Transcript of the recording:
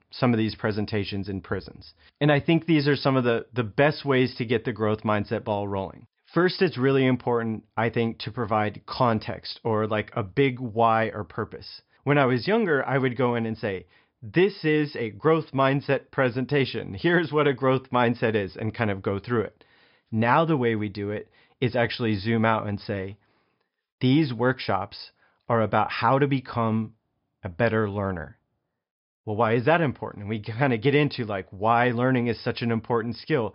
some of these presentations in prisons. And I think these are some of the, the best ways to get the growth mindset ball rolling. First, it's really important, I think, to provide context or like a big why or purpose. When I was younger, I would go in and say, This is a growth mindset presentation. Here's what a growth mindset is, and kind of go through it. Now, the way we do it is actually zoom out and say, these workshops are about how to become a better learner. Well, why is that important? We kind of get into like why learning is such an important skill,